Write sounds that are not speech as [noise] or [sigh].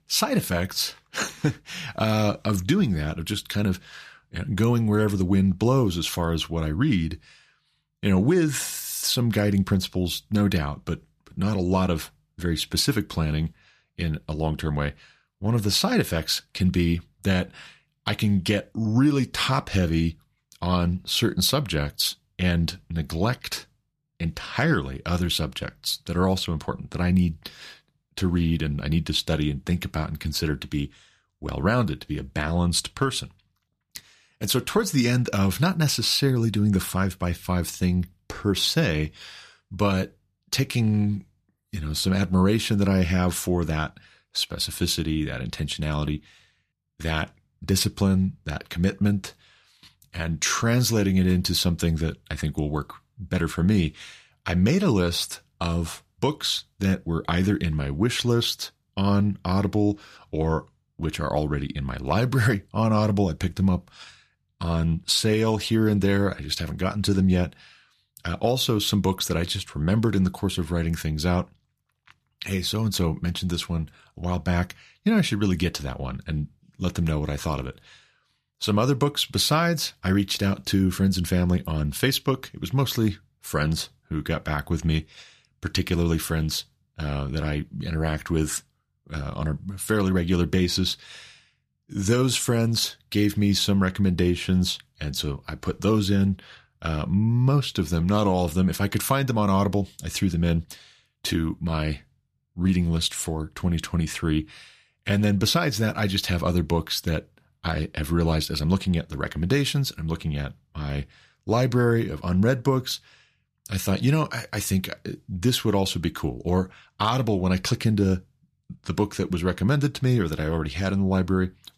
side effects [laughs] uh, of doing that, of just kind of going wherever the wind blows as far as what I read, you know, with. Some guiding principles, no doubt, but but not a lot of very specific planning in a long term way. One of the side effects can be that I can get really top heavy on certain subjects and neglect entirely other subjects that are also important that I need to read and I need to study and think about and consider to be well rounded, to be a balanced person. And so, towards the end of not necessarily doing the five by five thing per se but taking you know some admiration that i have for that specificity that intentionality that discipline that commitment and translating it into something that i think will work better for me i made a list of books that were either in my wish list on audible or which are already in my library on audible i picked them up on sale here and there i just haven't gotten to them yet uh, also, some books that I just remembered in the course of writing things out. Hey, so and so mentioned this one a while back. You know, I should really get to that one and let them know what I thought of it. Some other books besides, I reached out to friends and family on Facebook. It was mostly friends who got back with me, particularly friends uh, that I interact with uh, on a fairly regular basis. Those friends gave me some recommendations, and so I put those in. Uh, most of them, not all of them. If I could find them on Audible, I threw them in to my reading list for 2023. And then, besides that, I just have other books that I have realized as I'm looking at the recommendations and I'm looking at my library of unread books. I thought, you know, I, I think this would also be cool. Or Audible, when I click into the book that was recommended to me or that I already had in the library,